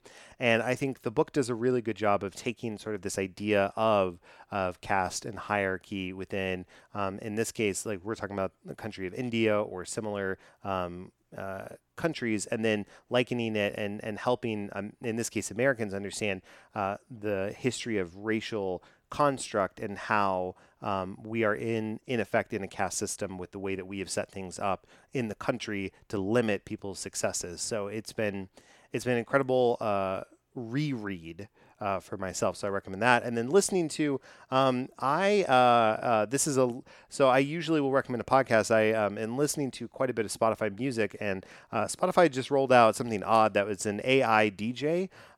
and I think the book does a really good job of taking sort of this idea of of caste and hierarchy within um, in this case like we're talking about the country of India or similar um, uh, countries and then likening it and and helping um, in this case Americans understand uh, the history of racial, construct and how um, we are in in effect in a caste system with the way that we have set things up in the country to limit people's successes so it's been it's been an incredible uh reread uh, for myself so i recommend that and then listening to um, i uh, uh, this is a so i usually will recommend a podcast i am um, listening to quite a bit of spotify music and uh, spotify just rolled out something odd that was an ai dj